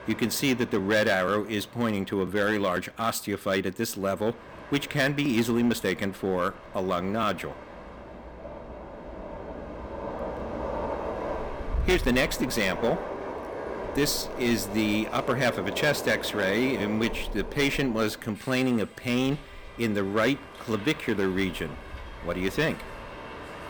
you can see that the red arrow is pointing to a very large osteophyte at this level. Which can be easily mistaken for a lung nodule. Here's the next example. This is the upper half of a chest x ray in which the patient was complaining of pain in the right clavicular region. What do you think?